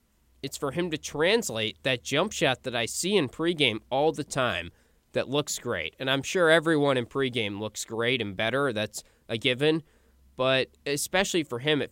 it's for him to translate that jump shot that I see in pregame all the time that looks great. And I'm sure everyone in pregame looks great and better. That's a given. But especially for him, it